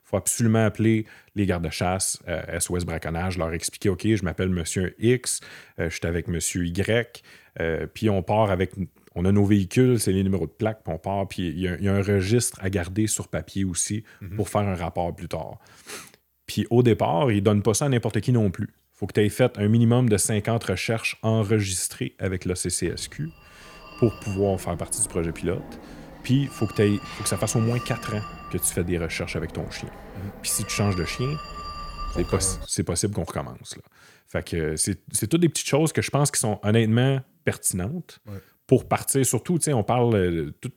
Il faut absolument appeler les gardes de chasse, euh, SOS Braconnage, leur expliquer « Ok, je m'appelle Monsieur X, euh, je suis avec Monsieur Y. Euh, » Puis on part avec... On a nos véhicules, c'est les numéros de plaque, puis on part, puis il y, y, y a un registre à garder sur papier aussi mm-hmm. pour faire un rapport plus tard. Puis au départ, ils ne donnent pas ça à n'importe qui non plus. Il faut que tu aies fait un minimum de 50 recherches enregistrées avec le CCSQ pour pouvoir faire partie du projet pilote. Puis il faut que ça fasse au moins 4 ans que tu fais des recherches avec ton chien. Mm-hmm. Puis, si tu changes de chien, c'est, possi- c'est possible qu'on recommence. Là. Fait que c'est, c'est toutes des petites choses que je pense qui sont honnêtement pertinentes ouais. pour partir. Surtout, on parle de tout,